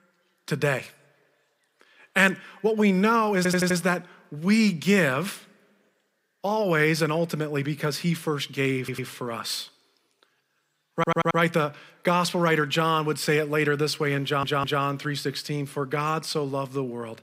today. And what we know is that we give always and ultimately because he first gave for us. Right the gospel writer John would say it later this way in John 3:16 for God so loved the world